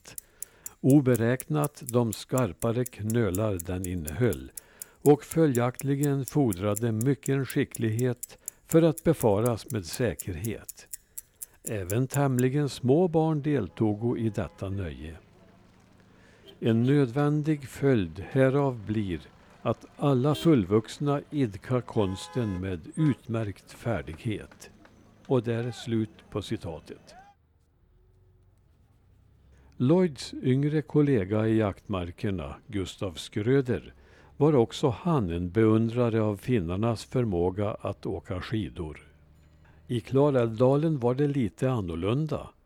oberäknat de skarpare knölar den innehöll, och följaktligen fordrade mycket skicklighet för att befaras med säkerhet. Även tämligen små barn deltog och i detta nöje. En nödvändig följd härav blir att alla fullvuxna idkar konsten med utmärkt färdighet." Och där slut på citatet. Lloyds yngre kollega i jaktmarkerna, Gustav Skröder, var också han en beundrare av finnarnas förmåga att åka skidor. I Klarälvdalen var det lite annorlunda.